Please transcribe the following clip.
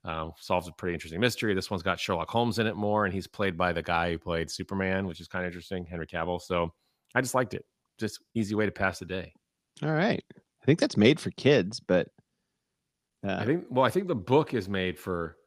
solves a pretty interesting mystery this one's got sherlock holmes in it more and he's played by the guy who played superman which is kind of interesting henry cavill so i just liked it just easy way to pass the day all right i think that's made for kids but uh. i think well i think the book is made for